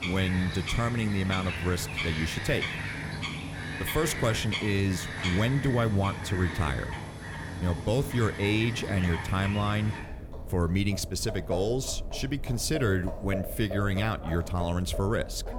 when determining the amount of risk that you should take the first question is when do i want to retire you know both your age and your timeline for meeting specific goals should be considered when figuring out your tolerance for risk